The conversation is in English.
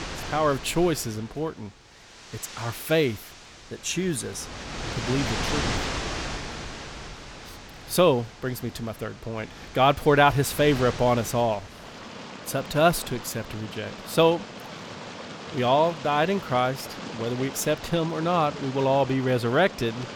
This power of choice is important. It's our faith that chooses to believe the truth. So, brings me to my third point. God poured out his favor upon us all. It's up to us to accept or reject. So, we all died in Christ. Whether we accept Him or not, we will all be resurrected